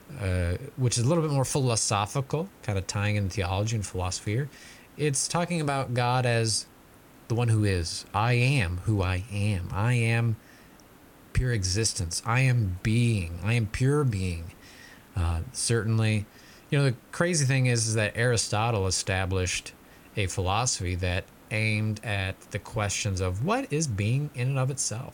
uh, which is a little bit more philosophical kind of tying in theology and philosophy here. it's talking about god as the one who is i am who i am i am pure existence i am being i am pure being uh, certainly you know the crazy thing is, is that aristotle established a philosophy that aimed at the questions of what is being in and of